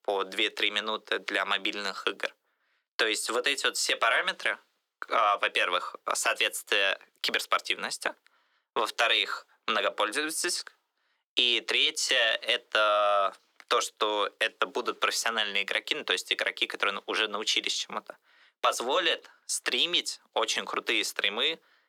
по 2-3 минуты для мобильных игр. То есть вот эти вот все параметры, а, во-первых, соответствие киберспортивности, во-вторых, многопользовательских. И третье — это то, что это будут профессиональные игроки, ну, то есть игроки, которые уже научились чему-то, позволят стримить очень крутые стримы,